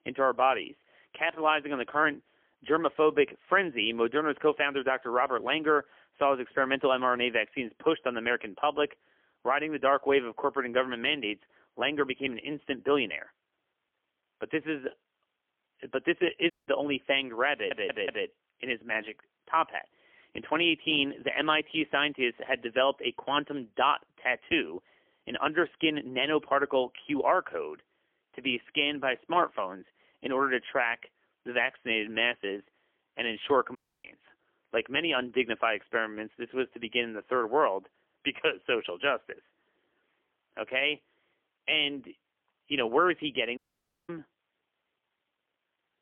into our bodies capitalizing on the current germophobic frenzy moderna's co-founder dr robert langer saw his experimental mrna vaccines pushed on the american public riding the dark wave of corporate and government mandates langer became an instant billionaire but this is but this isn't the only fanged rabbit in his magic top hat in 2018, the MIT scientists had developed a quantum dot tattoo, an underskin nanoparticle QR code, to be scanned by smartphones in order to track the vaccinated masses and ensure compliance. Like many undignified experiments, this was to begin in the third world because social justice. Okay? And, you know, where is he getting from?